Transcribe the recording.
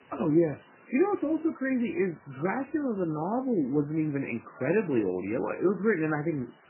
oh yeah. You know what's also crazy is Dracula the novel wasn't even incredibly old yet. Well, it was written in, I think,